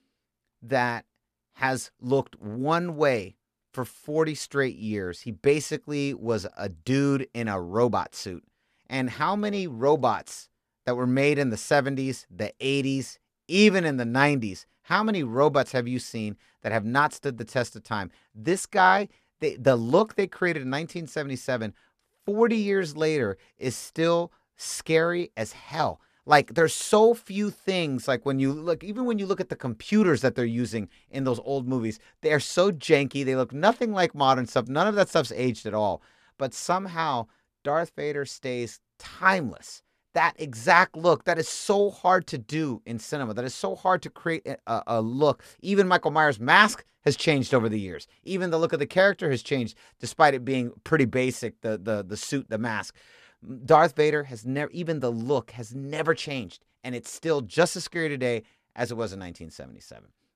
that has looked one way. For 40 straight years. He basically was a dude in a robot suit. And how many robots that were made in the 70s, the 80s, even in the 90s, how many robots have you seen that have not stood the test of time? This guy, they, the look they created in 1977, 40 years later, is still scary as hell. Like there's so few things. Like when you look, even when you look at the computers that they're using in those old movies, they are so janky. They look nothing like modern stuff. None of that stuff's aged at all. But somehow Darth Vader stays timeless. That exact look that is so hard to do in cinema. That is so hard to create a, a look. Even Michael Myers' mask has changed over the years. Even the look of the character has changed, despite it being pretty basic. The the the suit, the mask. Darth Vader has never, even the look has never changed, and it's still just as scary today as it was in 1977.